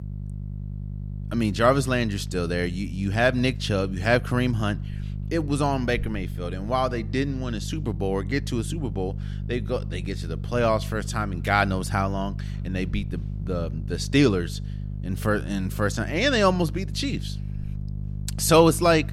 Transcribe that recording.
I mean Jarvis Landry still there. You you have Nick Chubb. You have Kareem Hunt. It was on Baker Mayfield, and while they didn't win a Super Bowl or get to a Super Bowl, they go they get to the playoffs first time in God knows how long, and they beat the the, the Steelers in first in first time, and they almost beat the Chiefs. So it's